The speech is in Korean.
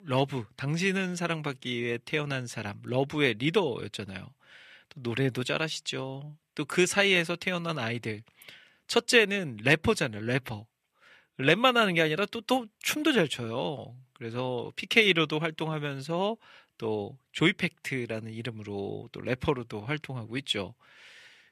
러브, 당신은 사랑받기 위해 태어난 사람, 러브의 리더였잖아요. 또 노래도 잘하시죠. 또그 사이에서 태어난 아이들. 첫째는 래퍼잖아요, 래퍼. 랩만 하는 게 아니라 또, 또 춤도 잘 춰요. 그래서 PK로도 활동하면서 또 조이팩트라는 이름으로 또 래퍼로도 활동하고 있죠.